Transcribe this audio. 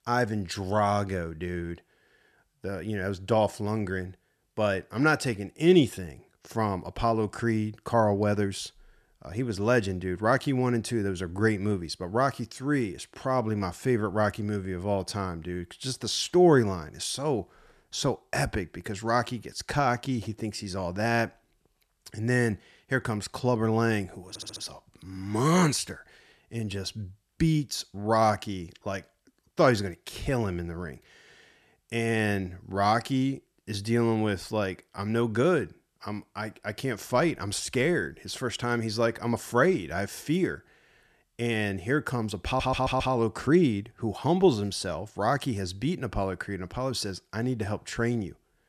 Ivan Drago, dude. The, you know it was dolph Lundgren, but i'm not taking anything from apollo creed carl weathers uh, he was legend dude rocky 1 and 2 those are great movies but rocky 3 is probably my favorite rocky movie of all time dude just the storyline is so so epic because rocky gets cocky he thinks he's all that and then here comes clubber lang who was a monster and just beats rocky like I thought he was going to kill him in the ring and Rocky is dealing with like, I'm no good. I'm I, I can't fight. I'm scared. His first time he's like, I'm afraid. I have fear. And here comes Apollo Creed, who humbles himself. Rocky has beaten Apollo Creed. And Apollo says, I need to help train you.